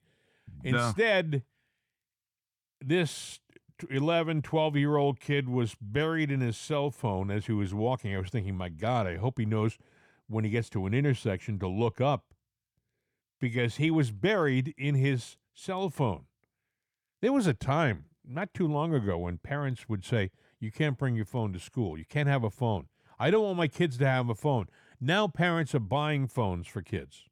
Instead, this 11, 12 year old kid was buried in his cell phone as he was walking. I was thinking, My God, I hope he knows when he gets to an intersection to look up because he was buried in his cell phone. There was a time not too long ago when parents would say, You can't bring your phone to school, you can't have a phone. I don't want my kids to have a phone. Now, parents are buying phones for kids.